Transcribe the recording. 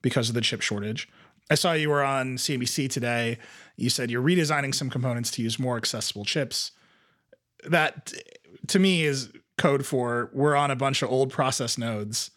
because of the chip shortage. I saw you were on CNBC today. You said you're redesigning some components to use more accessible chips. That, to me, is code for we're on a bunch of old process nodes